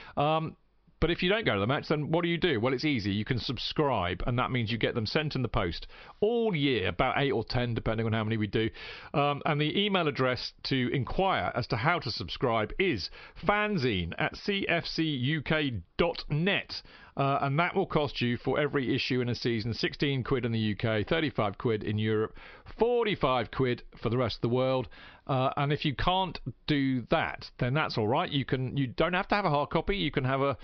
but if you don't go to the match, then what do you do? Well, it's easy. You can subscribe, and that means you get them sent in the post all year, about eight or ten, depending on how many we do. Um, and the email address to inquire as to how to subscribe is fanzine at cfcuk.net. Uh, and that will cost you for every issue in a season 16 quid in the UK, 35 quid in Europe, 45 quid for the rest of the world. Uh, and if you can't do that, then that's all right. You can. You don't have to have a hard copy. You can have a